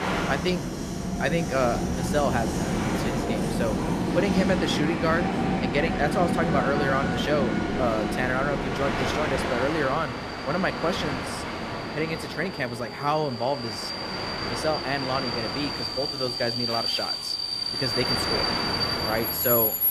I think, I think, uh, Vassell has that to his game. So putting him at the shooting guard and getting that's what I was talking about earlier on in the show. Uh, Tanner, I don't know if you joined, just joined us, but earlier on, one of my questions heading into training camp was like, how involved is Vassell and Lonnie going to be? Cause both of those guys need a lot of shots because they can score. Right. So